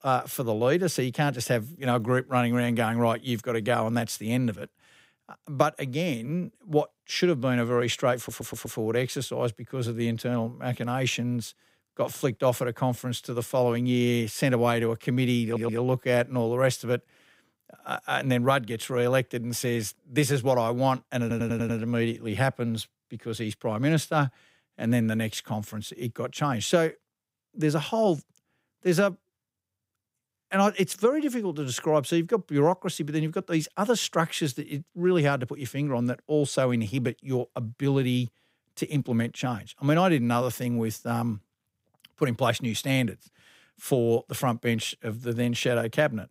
uh, for the leader, so you can't just have you know a group running around going right. You've got to go, and that's the end of it. But again, what should have been a very straightforward exercise because of the internal machinations got flicked off at a conference to the following year, sent away to a committee to look at, and all the rest of it. Uh, and then Rudd gets re-elected and says this is what I want, and it immediately happens because he's prime minister. And then the next conference, it got changed. So there's a whole there's a and it's very difficult to describe. so you've got bureaucracy, but then you've got these other structures that it's really hard to put your finger on that also inhibit your ability to implement change. i mean, i did another thing with um, putting place new standards for the front bench of the then shadow cabinet,